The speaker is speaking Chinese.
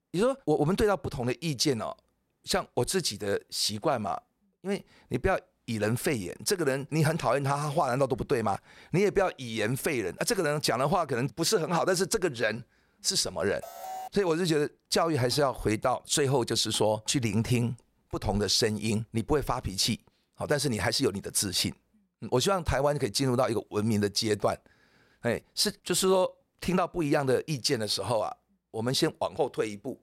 你说，我我们对待不同的意见哦，像我自己的习惯嘛。因为你不要以人废言，这个人你很讨厌他，他话难道都不对吗？你也不要以言废人啊，这个人讲的话可能不是很好，但是这个人是什么人？所以我是觉得教育还是要回到最后，就是说去聆听不同的声音，你不会发脾气，好，但是你还是有你的自信。我希望台湾可以进入到一个文明的阶段，哎，是就是说听到不一样的意见的时候啊，我们先往后退一步